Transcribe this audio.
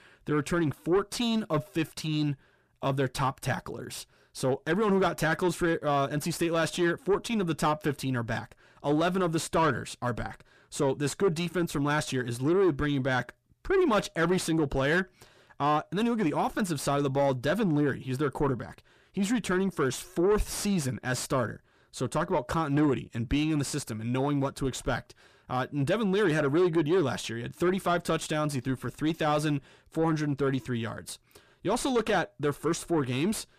they're returning 14 of 15 of their top tacklers. So everyone who got tackles for uh, NC State last year, 14 of the top 15 are back. 11 of the starters are back. So this good defense from last year is literally bringing back pretty much every single player, uh, and then you look at the offensive side of the ball. Devin Leary, he's their quarterback. He's returning for his fourth season as starter. So talk about continuity and being in the system and knowing what to expect. Uh, and Devin Leary had a really good year last year. He had 35 touchdowns. He threw for 3,433 yards. You also look at their first four games.